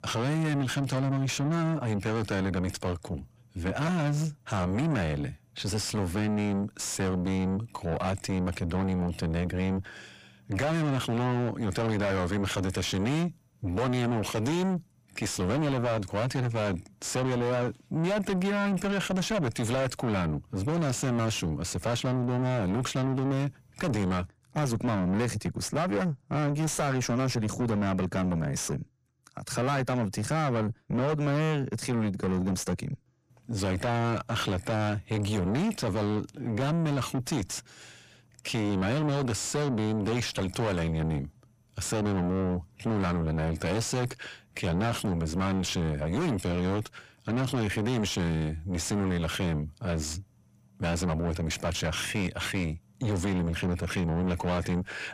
אחרי מלחמת העולם הראשונה, האימפריות האלה גם התפרקו. ואז, העמים האלה, שזה סלובנים, סרבים, קרואטים, מקדונים, מונטנגרים, גם אם אנחנו לא יותר מדי אוהבים אחד את השני, בואו נהיה מאוחדים, כי סלובניה לבד, קרואטיה לבד, סרביה לבד, מיד תגיע אימפריה חדשה ותבלע את כולנו. אז בואו נעשה משהו, השפה שלנו דומה, הלוק שלנו דומה, קדימה. אז הוקמה ממלכת יגוסלביה, הגרסה הראשונה של איחוד המאה הבלקן במאה ה-20. ההתחלה הייתה מבטיחה, אבל מאוד מהר התחילו להתגלות גם סטאקים. זו הייתה החלטה הגיונית, אבל גם מלאכותית. כי מהר מאוד הסרבים די השתלטו על העניינים. הסרבים אמרו, תנו לנו לנהל את העסק, כי אנחנו, בזמן שהיו אימפריות, אנחנו היחידים שניסינו להילחם אז, ואז הם אמרו את המשפט שהכי הכי... יוביל למלחמת אחים. אומרים לקרואטים,